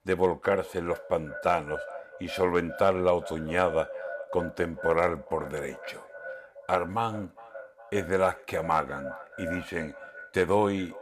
de volcarse en los pantanos y solventar la otoñada temporal por derecho. Armán es de las que amagan y dicen te doy